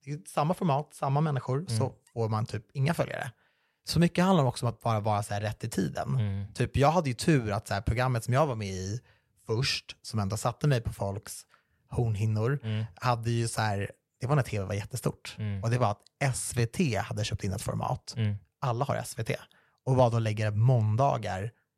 samma format, samma människor, mm. så får man typ inga följare. Så mycket handlar också om att bara vara rätt i tiden. Mm. Typ, jag hade ju tur att så här, programmet som jag var med i först, som ändå satte mig på folks hornhinnor, mm. hade ju så här, det var en TV var jättestort. Mm. Och det var att SVT hade köpt in ett format. Mm. Alla har SVT. Och vad då läggare måndagar